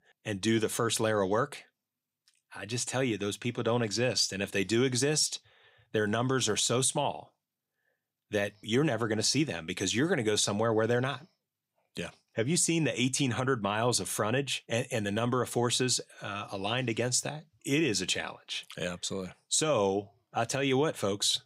and do the first layer of work, I just tell you those people don't exist. And if they do exist, their numbers are so small that you're never going to see them because you're going to go somewhere where they're not. Yeah. Have you seen the 1,800 miles of frontage and, and the number of forces uh, aligned against that? It is a challenge. Yeah, absolutely. So I'll tell you what, folks,